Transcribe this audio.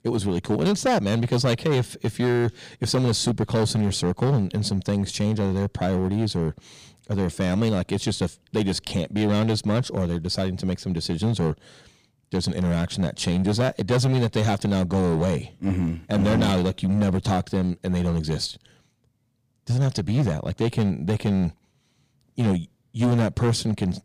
it was really cool. And it's that man because, like, hey, if, if you're if someone is super close in your circle, and, and some things change, either their priorities or are their family, like it's just a they just can't be around as much, or they're deciding to make some decisions, or there's an interaction that changes that. It doesn't mean that they have to now go away, mm-hmm. and mm-hmm. they're now like you never talk to them, and they don't exist. Doesn't have to be that. Like they can, they can, you know, you and that person can